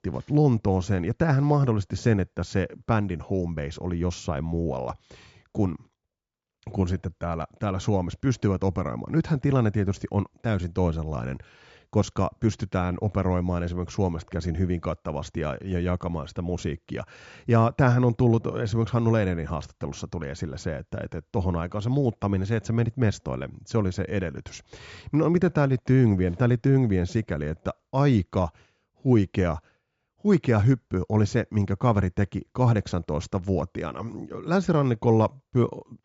Lontooseen, ja tämähän mahdollisti sen, että se bändin homebase oli jossain muualla, kun, kun sitten täällä, täällä Suomessa pystyvät operoimaan. Nythän tilanne tietysti on täysin toisenlainen, koska pystytään operoimaan esimerkiksi Suomesta käsin hyvin kattavasti ja, ja jakamaan sitä musiikkia. Ja tämähän on tullut, esimerkiksi Hannu Leinenin haastattelussa tuli esille se, että tuohon että, että, että, että, että, että aikaan se muuttaminen, se, että sä menit mestoille, se oli se edellytys. on no, mitä täällä tyngvien? täällä tyngvien sikäli, että aika... Huikea, huikea, hyppy oli se, minkä kaveri teki 18-vuotiaana. Länsirannikolla pyö